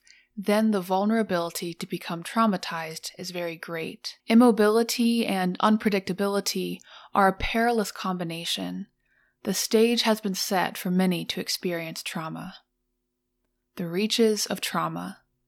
then the vulnerability to become traumatized is very great. Immobility and unpredictability are a perilous combination. The stage has been set for many to experience trauma. The Reaches of Trauma.